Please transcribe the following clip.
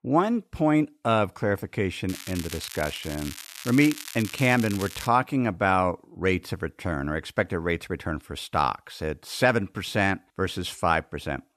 One point of clarification in the discussion Ramit and Camden were talking about rates of return or expected rates of return for stocks at 7% versus